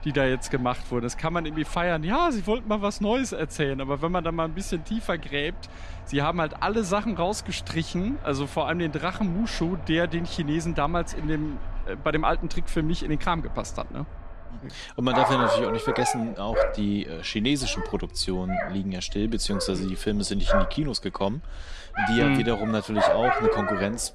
die da jetzt gemacht wurden das kann man irgendwie feiern ja sie wollten mal was Neues erzählen aber wenn man da mal ein bisschen tiefer gräbt sie haben halt alle Sachen rausgestrichen also vor allem den Drachen Mushu der den Chinesen damals in dem, bei dem alten Trick für mich in den Kram gepasst hat ne und man darf ja natürlich auch nicht vergessen, auch die chinesischen Produktionen liegen ja still, beziehungsweise die Filme sind nicht in die Kinos gekommen, die hm. ja wiederum natürlich auch eine Konkurrenz